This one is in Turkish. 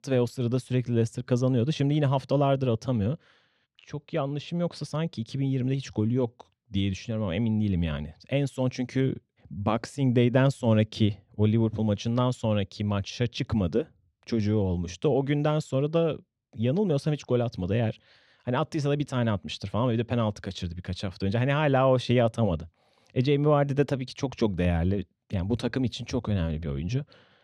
ve o sırada sürekli Leicester kazanıyordu. Şimdi yine haftalardır atamıyor çok yanlışım yoksa sanki 2020'de hiç golü yok diye düşünüyorum ama emin değilim yani. En son çünkü Boxing Day'den sonraki o Liverpool maçından sonraki maça çıkmadı. Çocuğu olmuştu. O günden sonra da yanılmıyorsam hiç gol atmadı eğer. Hani attıysa da bir tane atmıştır falan. Bir de penaltı kaçırdı birkaç hafta önce. Hani hala o şeyi atamadı. E Jamie Hardy de tabii ki çok çok değerli. Yani bu takım için çok önemli bir oyuncu.